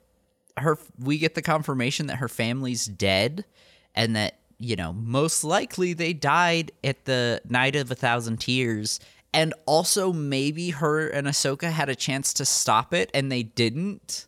her, we get the confirmation that her family's dead and that, you know, most likely they died at the night of a thousand tears. And also maybe her and Ahsoka had a chance to stop it and they didn't.